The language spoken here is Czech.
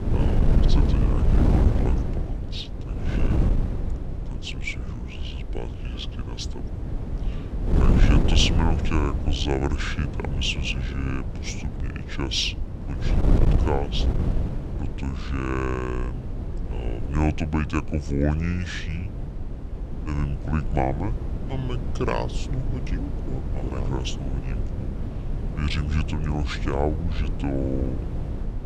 Uh, chce to nějaký work-life balance, takže a ten si myslím, že už zase zpátky hezky nastavujeme. Takže to jsem jenom chtěl jako završit a myslím si, že je postupně i čas ukončit podcast protože uh, mělo to být jako volnější. Nevím, kolik máme. Máme krásnou hodinku. Akurát. Máme krásnou hodinku. Věřím, že to mělo šťávu, že to,